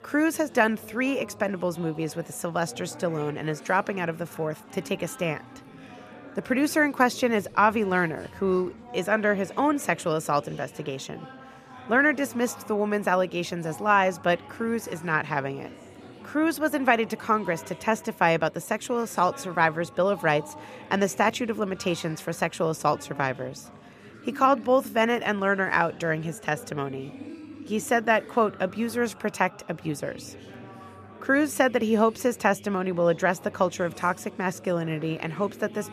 Crews has done three Expendables movies with Sylvester Stallone and is dropping out of the fourth to take a stand. The producer in question is Avi Lerner, who is under his own sexual assault investigation. Lerner dismissed the woman's allegations as lies, but Crews is not having it. Cruz was invited to Congress to testify about the Sexual Assault Survivors Bill of Rights and the Statute of Limitations for Sexual Assault Survivors. He called both Vennett and Lerner out during his testimony. He said that, quote, abusers protect abusers. Cruz said that he hopes his testimony will address the culture of toxic masculinity and hopes that this